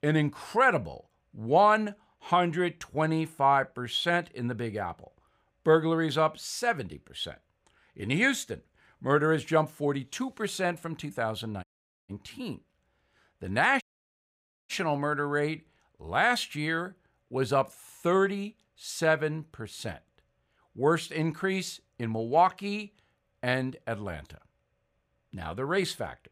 an incredible 125% in the Big Apple. Burglaries up 70%. In Houston, murder has jumped 42% from 2019. The national murder rate last year was up 37%. Worst increase in Milwaukee and Atlanta. Now, the race